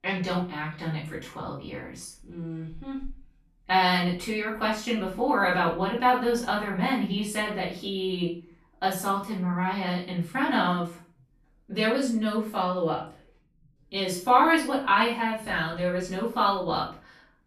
and don't act on it for 12 years? Mm -hmm. And to your question before about what about those other men he said that he assaulted Mariah in front of? There was no follow up. As far as what I have found there was no follow up